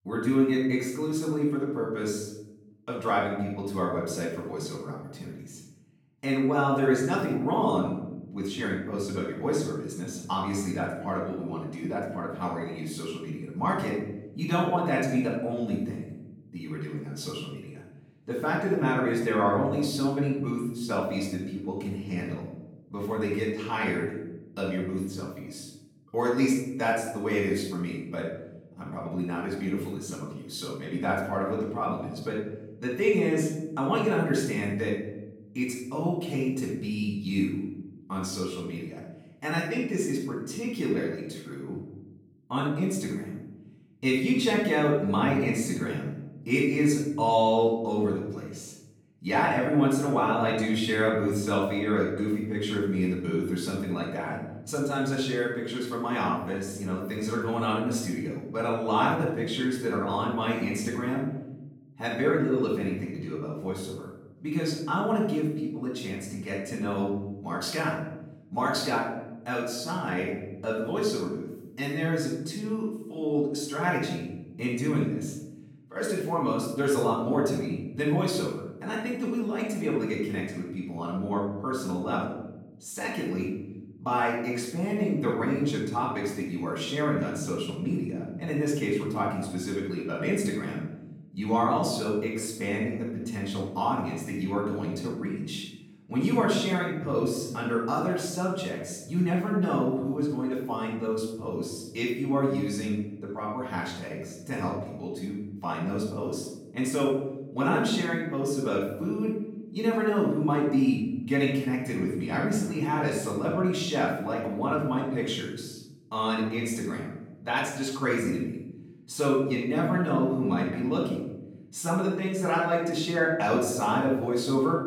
we're doing it exclusively for the purpose of driving people to our website for voiceover opportunities. And while there is nothing wrong with sharing posts about your voiceover business, obviously that's part of what we wanna do. That's part of how we're gonna use social media to market. You don't want that to be the only thing that you are doing on social media. The fact of the matter is, there are only so many booth selfies that people can handle before they get tired of your booth selfies, or at least. That's the way it is for me, but I'm probably not as beautiful as some of you. So maybe that's part of what the problem is. But the thing is, I want you to understand that it's okay to be you on social media. And I think this is particularly true on Instagram. If you check out my Instagram, it is all over the place. Yeah, every once in a while, I do share a booth selfie or a goofy picture of me in the booth or something like that. Sometimes I share pictures from my office, you know, things that are going on in the studio, but a lot of the pictures that are on my Instagram have very little if anything to do about voiceover because I want to give people a chance to get to know Mark Scott, Mark Scott outside of the voiceover booth. And there is a two-fold strategy in doing this. First and foremost, there's a lot more to me than voiceover, and I think that we like to be able to get connected with people on a more personal level. Secondly, by expanding the range of topics that you are sharing on social media, and in this case, we're talking specifically about Instagram, you are also expanding the potential audience that you are going to reach. When you are sharing posts under other subjects, you never know who is going to find those posts if you are using the proper hashtags to help people to find those posts. And so when I'm sharing posts about food, you never know who might be getting connected with me. I recently had a celebrity chef like one of my pictures on Instagram. That's just crazy to me. So, you never know who might be looking. Some of the things that I like to share outside of voiceover